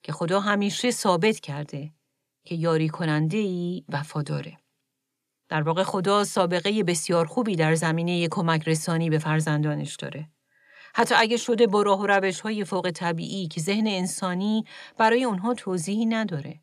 که خدا همیشه ثابت کرده که یاری کننده ای وفاداره. در واقع خدا سابقه بسیار خوبی در زمینه یک کمک رسانی به فرزندانش داره. حتی اگه شده با راه و روش های فوق طبیعی که ذهن انسانی برای اونها توضیحی نداره.